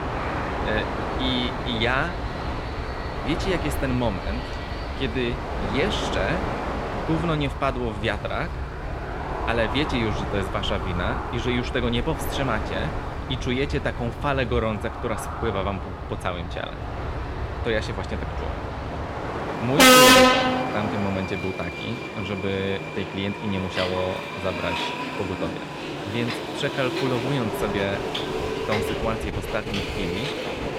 I ja, wiecie jak jest ten moment, kiedy jeszcze gówno nie wpadło w wiatrak, ale wiecie już, że to jest wasza wina i że już tego nie powstrzymacie i czujecie taką falę gorąca, która spływa wam po całym ciele. To ja się właśnie tak czułem. Mój priorytet w tamtym momencie był taki, żeby tej klientki nie musiało zabrać pogotowia. Więc przekalkulowując sobie tą sytuację w ostatniej chwili,